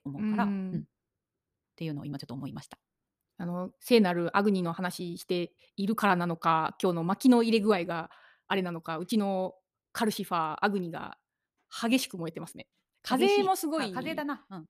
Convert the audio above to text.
て思うから。うんうんっていうのを今ちょっと思いました。あの聖なるアグニの話しているからなのか、今日の薪の入れ具合があれなのか。うちのカルシファー、アグニが激しく燃えてますね。風もすごい,い風だな。うん